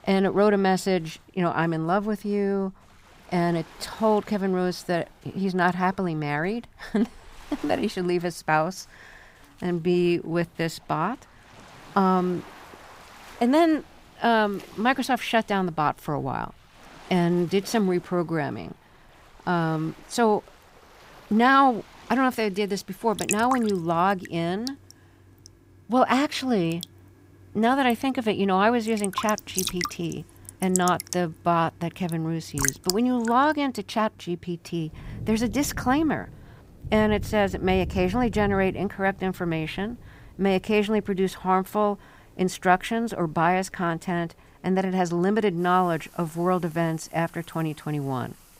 And it wrote a message, you know, I'm in love with you. And it told Kevin Ruiz that he's not happily married, and that he should leave his spouse and be with this bot. Um, and then um, Microsoft shut down the bot for a while and did some reprogramming. Um so now I don't know if they did this before, but now when you log in, well actually, now that I think of it, you know, I was using Chat GPT and not the bot that Kevin Roos used. But when you log into ChatGPT, there's a disclaimer. And it says it may occasionally generate incorrect information, may occasionally produce harmful instructions or biased content, and that it has limited knowledge of world events after twenty twenty one.